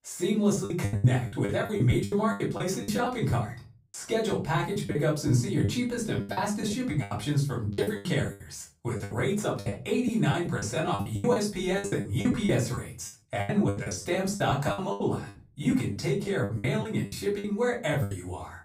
seamlessly connect with every major marketplace and shopping cart. Schedule package pickups and see your cheapest and fastest shipping options from different carriers with rates up to 89% off USPS and UPS rates. And with the stamps.com mobile app, you can take care of mailing and shipping wherever you are.